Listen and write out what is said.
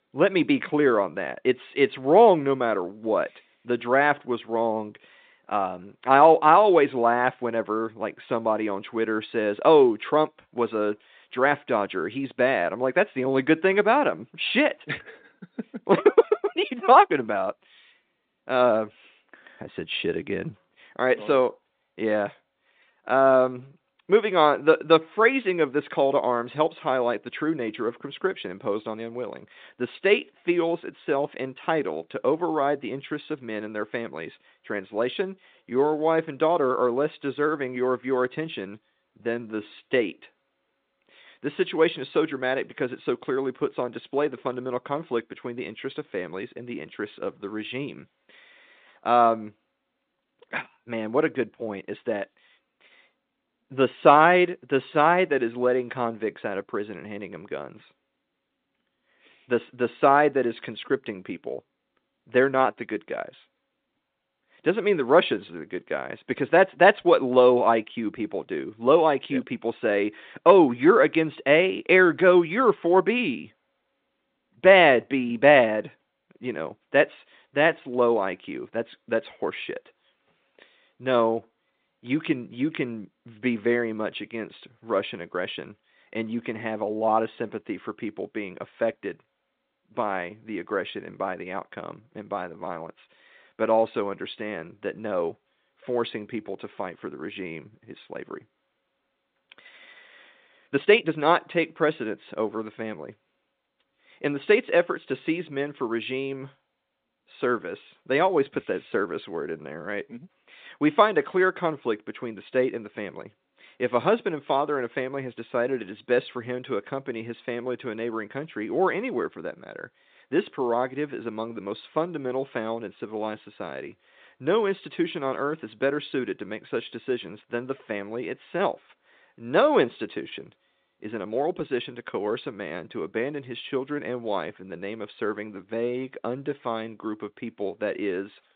Let me be clear on that. It's it's wrong no matter what. The draft was wrong. Um I I always laugh whenever like somebody on Twitter says, "Oh, Trump was a draft dodger. He's bad." I'm like, "That's the only good thing about him." Shit. what are you talking about? Uh I said shit again. All right, so yeah. Um Moving on, the, the phrasing of this call to arms helps highlight the true nature of conscription imposed on the unwilling. The state feels itself entitled to override the interests of men and their families. Translation Your wife and daughter are less deserving of your, your attention than the state. This situation is so dramatic because it so clearly puts on display the fundamental conflict between the interests of families and the interests of the regime. Um, man, what a good point is that. The side, the side that is letting convicts out of prison and handing them guns. The the side that is conscripting people, they're not the good guys. Doesn't mean the Russians are the good guys because that's that's what low IQ people do. Low IQ yeah. people say, "Oh, you're against A, ergo you're for B." Bad B, bad. You know that's that's low IQ. That's that's horseshit. No. You can, you can be very much against Russian aggression, and you can have a lot of sympathy for people being affected by the aggression and by the outcome and by the violence, but also understand that no, forcing people to fight for the regime is slavery. The state does not take precedence over the family. In the state's efforts to seize men for regime. Service. They always put that service word in there, right? Mm-hmm. We find a clear conflict between the state and the family. If a husband and father in a family has decided it is best for him to accompany his family to a neighboring country, or anywhere for that matter, this prerogative is among the most fundamental found in civilized society. No institution on earth is better suited to make such decisions than the family itself. No institution is in a moral position to coerce a man to abandon his children and wife in the name of serving the vague undefined group of people that is